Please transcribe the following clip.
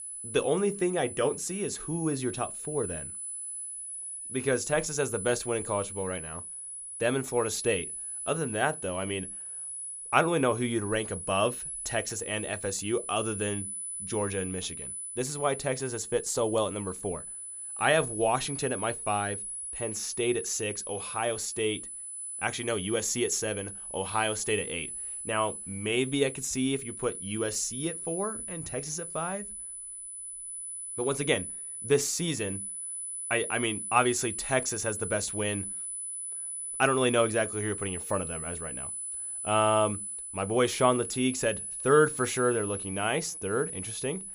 the only thing i don't see is who is your top four then because texas has the best winning college football right now them and florida state other than that though i mean i don't really know who you'd rank above texas and fsu other than georgia and michigan this is why texas has fit so well at number four i have washington at my five Penn State at six, Ohio State, actually, no, USC at seven, Ohio State at eight. Now, maybe I could see if you put USC at four and Texas at five. But once again, this season, I, I mean, obviously, Texas has the best win. I don't really know exactly who you're putting in front of them as right now. Um, my boy Sean Latigue said, third for sure. They're looking nice. Third, interesting.